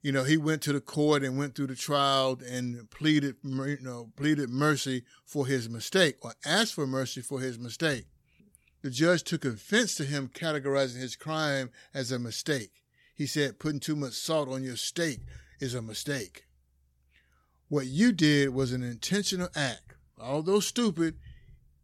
you know, he went to the court and went through the trial and pleaded, you know, pleaded mercy for his mistake or asked for mercy for his mistake. The judge took offense to him categorizing his crime as a mistake. He said putting too much salt on your steak is a mistake. What you did was an intentional act. Although stupid,